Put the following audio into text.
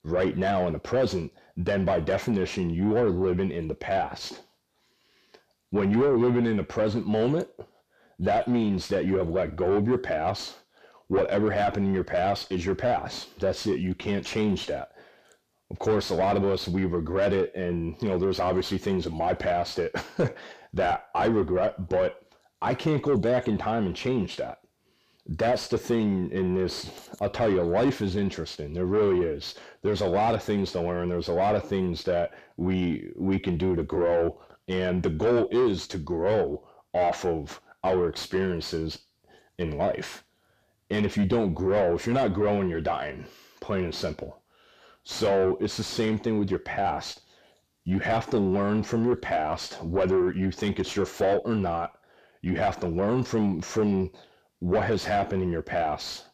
right now in the present, then by definition, you are living in the past. When you are living in the present moment, that means that you have let go of your past whatever happened in your past is your past that's it you can't change that of course a lot of us we regret it and you know there's obviously things in my past that, that i regret but i can't go back in time and change that that's the thing in this i'll tell you life is interesting there really is there's a lot of things to learn there's a lot of things that we we can do to grow and the goal is to grow off of our experiences in life and if you don't grow if you're not growing you're dying plain and simple so it's the same thing with your past you have to learn from your past whether you think it's your fault or not you have to learn from from what has happened in your past